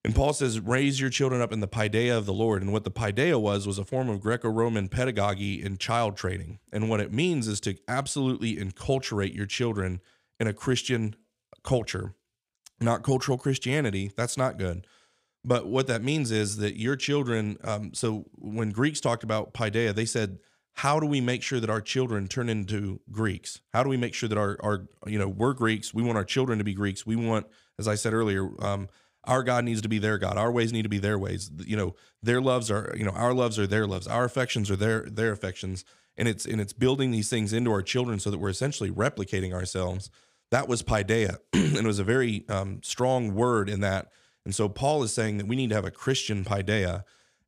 and paul says raise your children up in the paideia of the lord and what the paideia was was a form of greco-roman pedagogy and child training and what it means is to absolutely enculturate your children in a christian culture not cultural christianity that's not good but what that means is that your children um, so when greeks talked about paideia they said how do we make sure that our children turn into greeks how do we make sure that our, our you know we're greeks we want our children to be greeks we want as i said earlier um, our god needs to be their god our ways need to be their ways you know their loves are you know our loves are their loves our affections are their their affections and it's and it's building these things into our children so that we're essentially replicating ourselves that was paideia and it was a very um, strong word in that and so paul is saying that we need to have a christian paideia